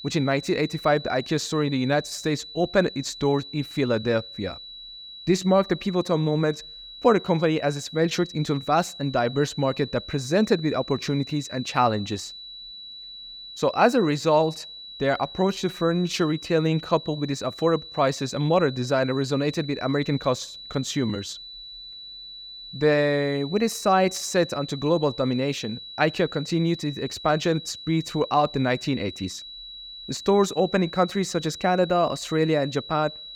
Which in 1985, the IKEA store in the United States opened its doors in Philadelphia. This marked a pivotal moment for the company as it ventured into a vast and diverse market that presented with opportunities and challenges. So, as a result, their approach to furniture retailing, coupled with its affordable prices and modern design, resonated with American cost consumers. They, with its sights set onto global domination, IKEA continued its expansion speed throughout the 1980s. Stores opened in countries such as Canada, Australia, and Japan,